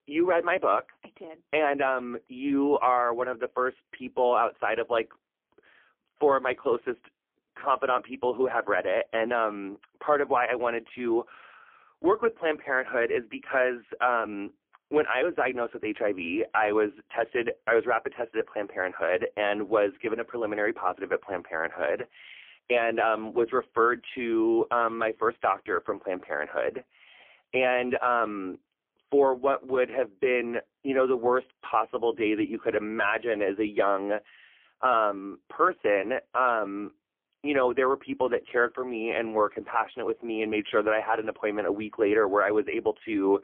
you read my book. I did. And um, you are one of the first people outside of like four of my closest confidant people who have read it. And um, part of why I wanted to. Work with Planned Parenthood is because um, when I was diagnosed with HIV, I was tested, I was rapid tested at Planned Parenthood and was given a preliminary positive at Planned Parenthood and um, was referred to um, my first doctor from Planned Parenthood. And um, for what would have been, you know, the worst possible day that you could imagine as a young um, person. Um, you know there were people that cared for me and were compassionate with me and made sure that I had an appointment a week later where I was able to